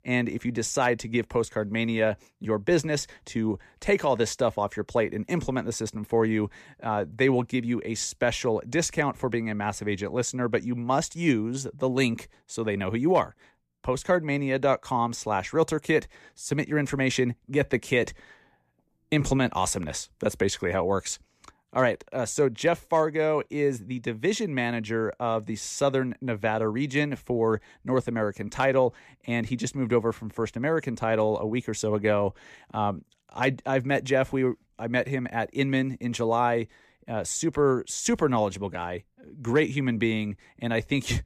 and if you decide to give postcard mania your business to take all this stuff off your plate and implement the system for you uh, they will give you a special discount for being a massive agent listener but you must use the link so they know who you are postcardmania.com slash realtorkit submit your information get the kit implement awesomeness that's basically how it works all right. Uh, so Jeff Fargo is the division manager of the Southern Nevada region for North American Title, and he just moved over from First American Title a week or so ago. Um, I, I've met Jeff. We I met him at Inman in July. Uh, super, super knowledgeable guy. Great human being, and I think